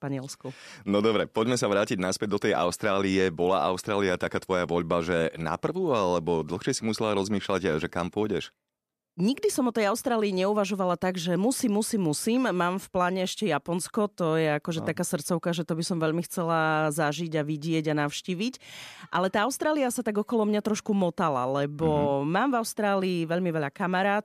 No dobre, poďme sa vrátiť naspäť do tej Austrálie. Bola Austrália taká tvoja voľba, že naprvu, alebo dlhšie si musela rozmýšľať, že kam pôjdeš? Nikdy som o tej Austrálii neuvažovala tak, že musí, musí, musím. Mám v pláne ešte Japonsko, to je akože no. taká srdcovka, že to by som veľmi chcela zažiť a vidieť a navštíviť. Ale tá Austrália sa tak okolo mňa trošku motala, lebo mm-hmm. mám v Austrálii veľmi veľa